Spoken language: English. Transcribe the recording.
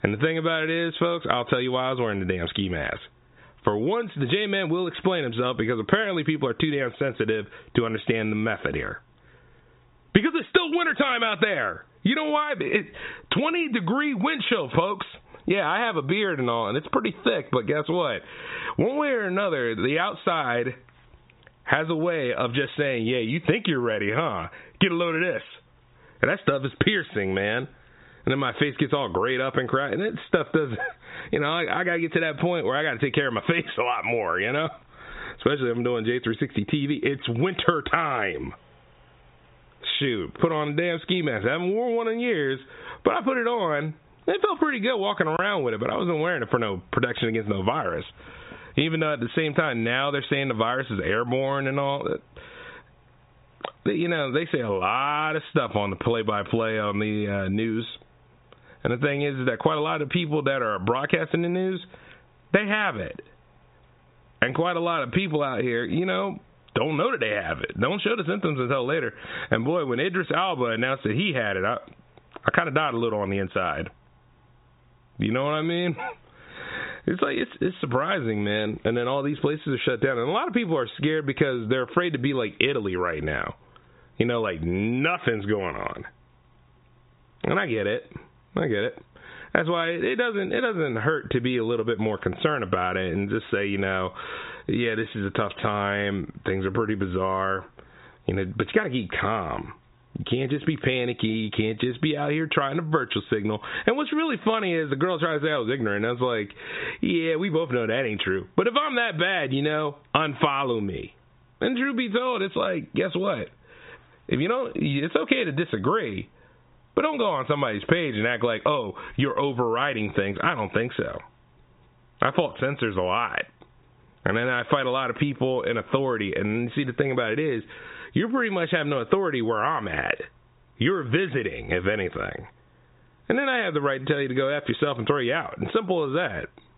And the thing about it is, folks, I'll tell you why I was wearing the damn ski mask. For once, the J Man will explain himself because apparently people are too damn sensitive to understand the method here. Because it's still wintertime out there. You know why? It, it, twenty degree wind chill, folks. Yeah, I have a beard and all, and it's pretty thick, but guess what? One way or another, the outside has a way of just saying, Yeah, you think you're ready, huh? Get a load of this. And that stuff is piercing, man. And then my face gets all grayed up and cry and that stuff does you know, I, I gotta get to that point where I gotta take care of my face a lot more, you know? Especially if I'm doing J360 TV. It's winter time. Shoot, put on a damn ski mask. I haven't worn one in years, but I put it on it felt pretty good walking around with it, but I wasn't wearing it for no protection against no virus. Even though at the same time now they're saying the virus is airborne and all, but, you know they say a lot of stuff on the play-by-play on the uh, news, and the thing is, is that quite a lot of people that are broadcasting the news, they have it, and quite a lot of people out here, you know, don't know that they have it. Don't show the symptoms until later, and boy, when Idris Alba announced that he had it, I, I kind of died a little on the inside. You know what I mean? It's like it's, it's surprising, man. And then all these places are shut down and a lot of people are scared because they're afraid to be like Italy right now. You know like nothing's going on. And I get it. I get it. That's why it doesn't it doesn't hurt to be a little bit more concerned about it and just say, you know, yeah, this is a tough time. Things are pretty bizarre. You know, but you got to keep calm. You can't just be panicky. You can't just be out here trying to virtual signal. And what's really funny is the girl tried to say I was ignorant. I was like, yeah, we both know that ain't true. But if I'm that bad, you know, unfollow me. And true be told, it's like, guess what? If you don't, it's okay to disagree. But don't go on somebody's page and act like, oh, you're overriding things. I don't think so. I fought censors a lot. And then I fight a lot of people in authority. And you see, the thing about it is, you pretty much have no authority where I'm at. You're visiting, if anything, and then I have the right to tell you to go f yourself and throw you out. It's simple as that.